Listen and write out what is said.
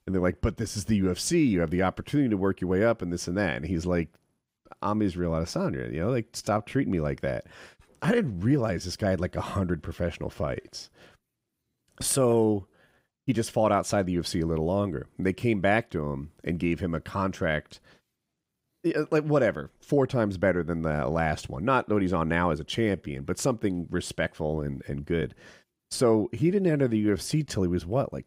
And they're like, But this is the UFC. You have the opportunity to work your way up and this and that. And he's like, I'm Israel Adesanya. You know, like, stop treating me like that. I didn't realize this guy had like 100 professional fights. So he just fought outside the UFC a little longer. And they came back to him and gave him a contract. Yeah, like whatever four times better than the last one not what he's on now as a champion but something respectful and and good so he didn't enter the ufc till he was what